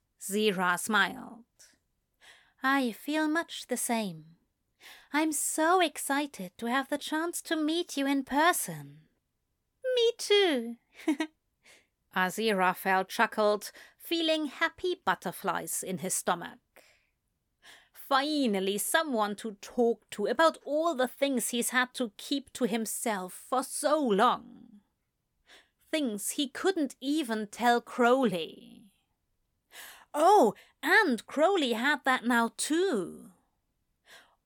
zira smiled i feel much the same i'm so excited to have the chance to meet you in person me too aziraphale chuckled feeling happy butterflies in his stomach finally someone to talk to about all the things he's had to keep to himself for so long things he couldn't even tell crowley oh and crowley had that now too.